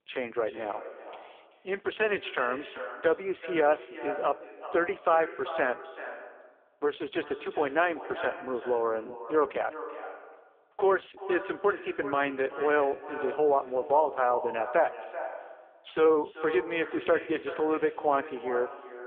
change right now. In percentage terms, WCS is up 35%, versus just a 2.9% move lower in Eurocat. Of course, it's important to keep in mind that oil is a whole lot more volatile than FX. So, forgive me if we start to get just a little bit quantity here,